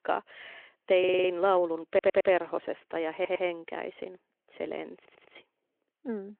Tein laulun perhosesta ja henkäisin, se lensi. Mm.